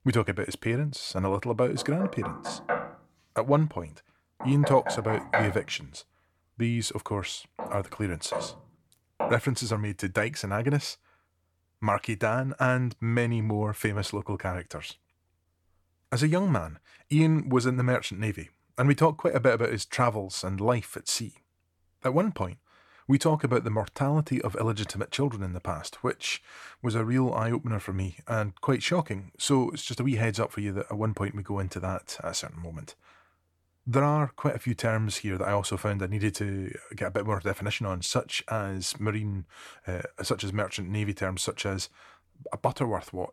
We talk about his parents and a little about his grandparents. At one point, Ian talks about the evictions. These, of course, are the clearances. References are made to Dykes and Agonists, Markie Dan and many more famous local characters. As a young man, Ian was in the Merchant Navy and we talk quite a bit about his travels and life at sea. at one point, we talk about the mortality of illegitimate children in the past, which was a real eye-opener for me and quite shocking. so it's just a wee heads-up for you that at one point we go into that at a certain moment. there are quite a few terms here that i also found i needed to get a bit more definition on, such as marine, uh, such as merchant navy terms, such as a butterworth